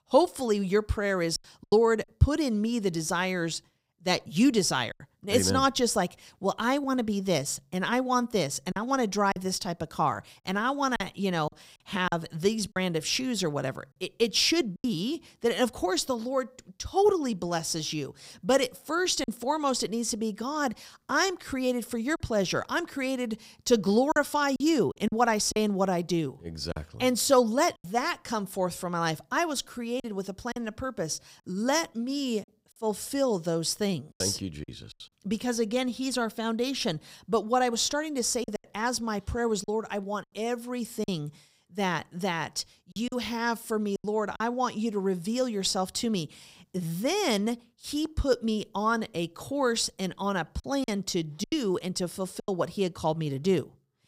Hopefully, your prayer is, Lord, put in me the desires that you desire it's Amen. not just like well i want to be this and i want this and i want to drive this type of car and i want to you know have these brand of shoes or whatever it, it should be that and of course the lord totally blesses you but it, first and foremost it needs to be god i'm created for your pleasure i'm created to glorify you in what i say and what i do exactly and so let that come forth from my life i was created with a plan and a purpose let me fulfill those things. Thank you Jesus. Because again he's our foundation. But what I was starting to say that as my prayer was Lord, I want everything that that you have for me, Lord. I want you to reveal yourself to me. Then he put me on a course and on a plan to do and to fulfill what he had called me to do.